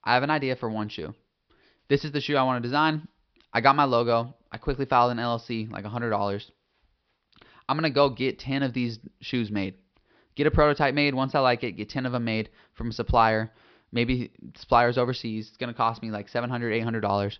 I have an idea for one shoe. This is the shoe I wanna design. I got my logo. I quickly filed an LLC, like $100. I'm gonna go get 10 of these shoes made. Get a prototype made. Once I like it, get 10 of them made from a supplier, maybe suppliers overseas. It's gonna cost me like $700,